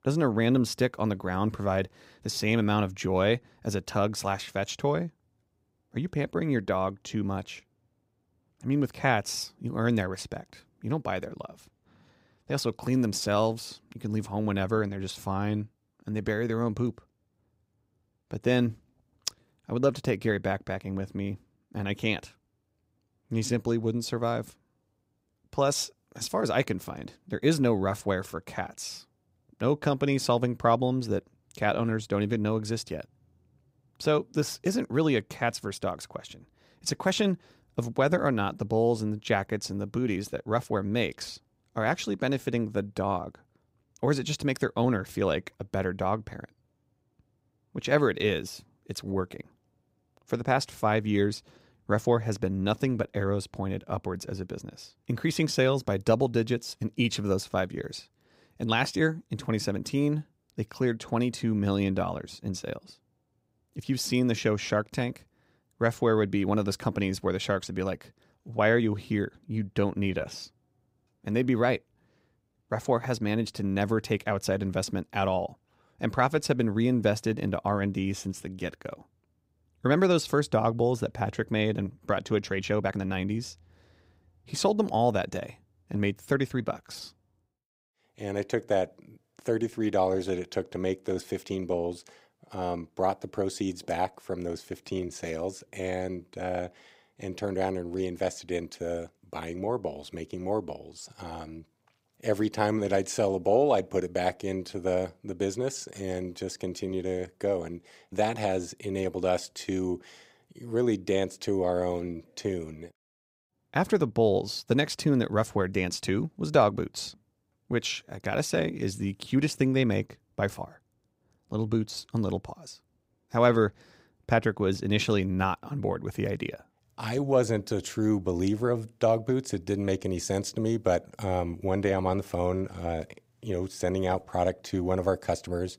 Doesn't a random stick on the ground provide the same amount of joy as a tug slash fetch toy? Are you pampering your dog too much? I mean, with cats, you earn their respect, you don't buy their love. They also clean themselves, you can leave home whenever and they're just fine, and they bury their own poop. But then, I would love to take Gary backpacking with me, and I can't. He simply wouldn't survive. Plus, as far as I can find, there is no roughwear for cats. No company solving problems that cat owners don't even know exist yet. So, this isn't really a cats versus dogs question. It's a question of whether or not the bowls and the jackets and the booties that roughwear makes are actually benefiting the dog, or is it just to make their owner feel like a better dog parent? Whichever it is, it's working for the past five years refware has been nothing but arrows pointed upwards as a business increasing sales by double digits in each of those five years and last year in 2017 they cleared $22 million in sales if you've seen the show shark tank refware would be one of those companies where the sharks would be like why are you here you don't need us and they'd be right refware has managed to never take outside investment at all and profits have been reinvested into R and D since the get go. Remember those first dog bowls that Patrick made and brought to a trade show back in the '90s? He sold them all that day and made thirty-three bucks. And I took that thirty-three dollars that it took to make those fifteen bowls, um, brought the proceeds back from those fifteen sales, and uh, and turned around and reinvested into buying more bowls, making more bowls. Um, Every time that I'd sell a bowl, I'd put it back into the, the business and just continue to go. And that has enabled us to really dance to our own tune. After the bowls, the next tune that Roughwear danced to was dog boots, which I gotta say is the cutest thing they make by far little boots on little paws. However, Patrick was initially not on board with the idea. I wasn't a true believer of dog boots. It didn't make any sense to me. But um, one day I'm on the phone, uh, you know, sending out product to one of our customers.